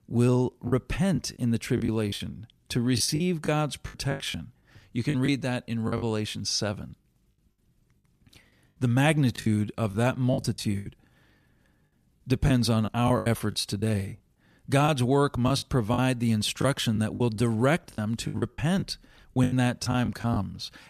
will repent in the tribulation to receive God's protection. You can read that in Revelation 7. The magnitude of that multitude depends on our efforts today. God's work must provide the instruction that will direct them to repent when that time comes.